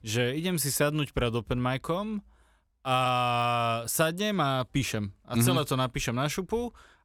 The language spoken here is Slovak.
že idem si sadnúť pred open micom a sadnem a píšem. A celé mm-hmm. to napíšem na šupu